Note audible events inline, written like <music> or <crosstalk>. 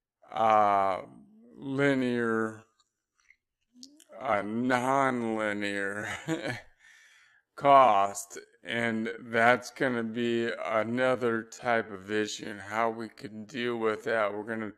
linear, uh, non-linear. <laughs> cost and that's going to be another type of issue and how we can deal with that we're going to